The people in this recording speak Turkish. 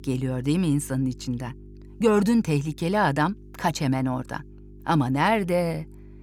geliyor değil mi insanın içinden? Gördün tehlikeli adam, kaç hemen orada. Ama nerede?